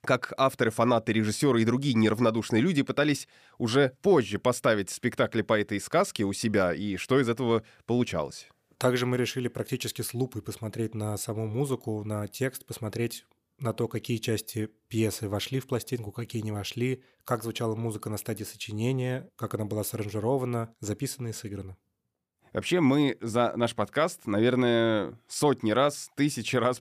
как авторы, фанаты, режиссеры и другие неравнодушные люди пытались уже позже поставить спектакли по этой сказке у себя и что из этого получалось. Также мы решили практически с лупой посмотреть на саму музыку, на текст, посмотреть на то, какие части пьесы вошли в пластинку, какие не вошли, как звучала музыка на стадии сочинения, как она была саранжирована, записана и сыграна. Вообще мы за наш подкаст, наверное, сотни раз, тысячи раз